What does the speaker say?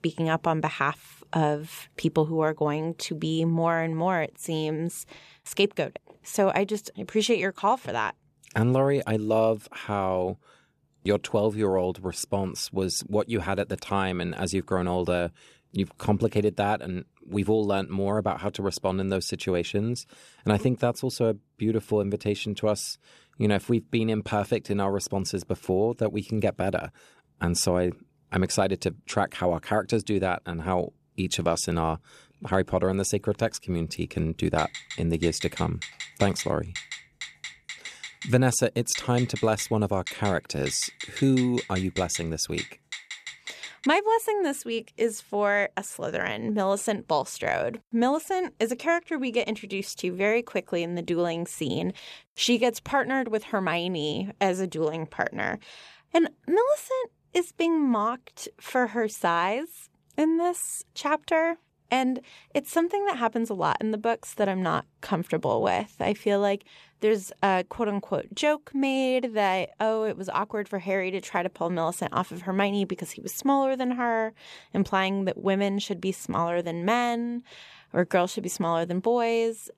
up on behalf of people who are going to be more and more, it seems, scapegoated. So I just appreciate your call for that. And Laurie, I love how. Your twelve year old response was what you had at the time and as you've grown older, you've complicated that and we've all learned more about how to respond in those situations. And I think that's also a beautiful invitation to us, you know, if we've been imperfect in our responses before, that we can get better. And so I, I'm excited to track how our characters do that and how each of us in our Harry Potter and the sacred text community can do that in the years to come. Thanks, Laurie. Vanessa, it's time to bless one of our characters. Who are you blessing this week? My blessing this week is for a Slytherin, Millicent Bulstrode. Millicent is a character we get introduced to very quickly in the dueling scene. She gets partnered with Hermione as a dueling partner. And Millicent is being mocked for her size in this chapter. And it's something that happens a lot in the books that I'm not comfortable with. I feel like. There's a quote-unquote joke made that oh, it was awkward for Harry to try to pull Millicent off of Hermione because he was smaller than her, implying that women should be smaller than men, or girls should be smaller than boys,